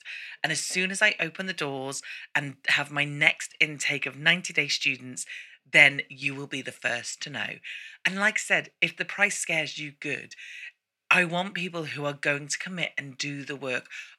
And as soon as I open the doors and have my next intake of 90-day students, then you will be the first to know. And, like I said, if the price scares you good, I want people who are going to commit and do the work.